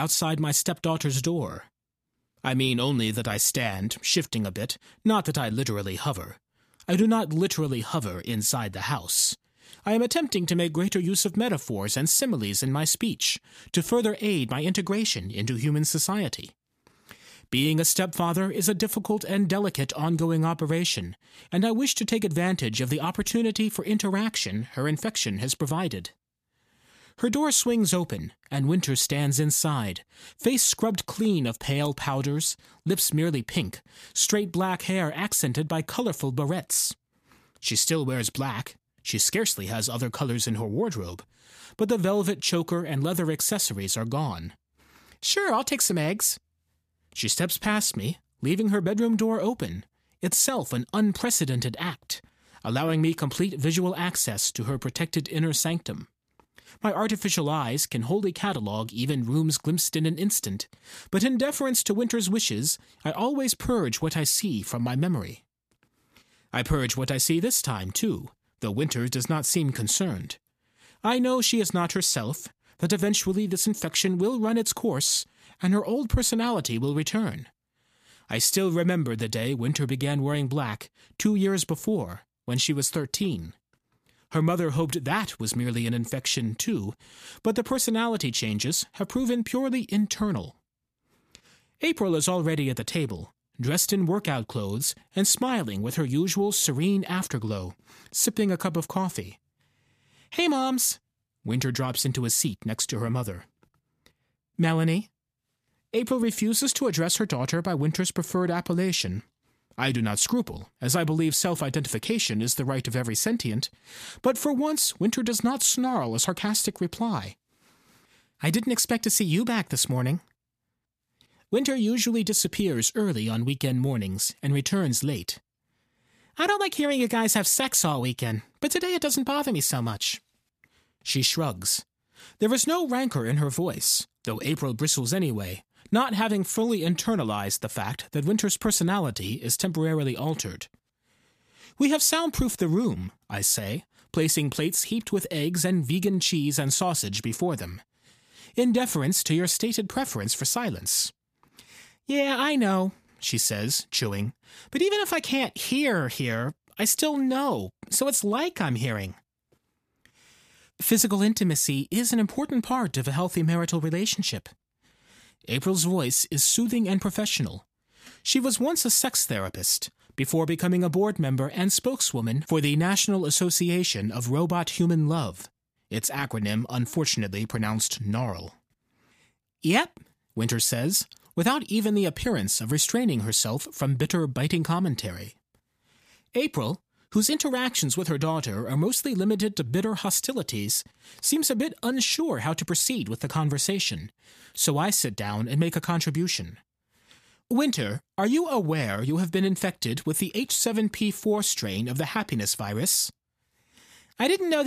my stepdaughter's door. I mean only that I stand, shifting a bit, not that I literally hover. I do not literally hover inside the house. I am attempting to make greater use of metaphors and similes in my speech, to further aid my integration into human society. Being a stepfather is a difficult and delicate ongoing operation, and I wish to take advantage of the opportunity for interaction her infection has provided. Her door swings open, and Winter stands inside, face scrubbed clean of pale powders, lips merely pink, straight black hair accented by colorful barrettes. She still wears black, she scarcely has other colors in her wardrobe, but the velvet choker and leather accessories are gone. Sure, I'll take some eggs. She steps past me, leaving her bedroom door open, itself an unprecedented act, allowing me complete visual access to her protected inner sanctum. My artificial eyes can wholly catalogue even rooms glimpsed in an instant, but in deference to Winter's wishes, I always purge what I see from my memory. I purge what I see this time, too, though Winter does not seem concerned. I know she is not herself. That eventually this infection will run its course and her old personality will return. I still remember the day Winter began wearing black two years before, when she was 13. Her mother hoped that was merely an infection, too, but the personality changes have proven purely internal. April is already at the table, dressed in workout clothes and smiling with her usual serene afterglow, sipping a cup of coffee. Hey, Moms! Winter drops into a seat next to her mother. Melanie, April refuses to address her daughter by Winter's preferred appellation. I do not scruple, as I believe self identification is the right of every sentient, but for once Winter does not snarl a sarcastic reply. I didn't expect to see you back this morning. Winter usually disappears early on weekend mornings and returns late. I don't like hearing you guys have sex all weekend, but today it doesn't bother me so much. She shrugs. There is no rancor in her voice, though April bristles anyway, not having fully internalized the fact that Winter's personality is temporarily altered. We have soundproofed the room, I say, placing plates heaped with eggs and vegan cheese and sausage before them, in deference to your stated preference for silence. Yeah, I know, she says, chewing, but even if I can't hear here, I still know, so it's like I'm hearing. Physical intimacy is an important part of a healthy marital relationship. April's voice is soothing and professional. She was once a sex therapist before becoming a board member and spokeswoman for the National Association of Robot Human Love, its acronym unfortunately pronounced NARL. Yep, Winter says, without even the appearance of restraining herself from bitter, biting commentary. April, Whose interactions with her daughter are mostly limited to bitter hostilities, seems a bit unsure how to proceed with the conversation, so I sit down and make a contribution. Winter, are you aware you have been infected with the H7P4 strain of the happiness virus? I didn't know